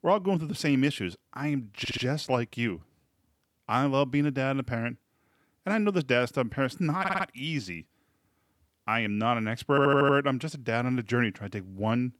all going through the same issues. I am just like you. I love being a dad and a parent, and I know this dad stuff. and Parents not easy. I am not an expert. I'm just a dad on a journey trying to take one